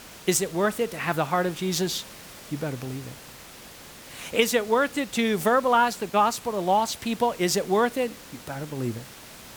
Is it worth it to have the heart of Jesus? You better believe it. Is it worth it to verbalize the gospel to lost people? Is it worth it? You better believe it.